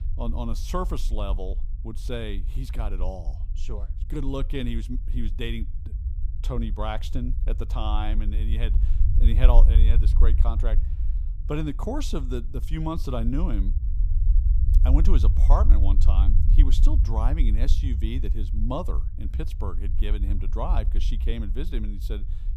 on on a surface level would say he's got it all sure he's good looking he was he was dating tony braxton at the time and and he had and he had all and he had this great contract but in the course of the the few months that i knew him I went to his apartment one time. He was still driving an SUV that his mother in Pittsburgh had given him to drive because she came and visited him. And he said,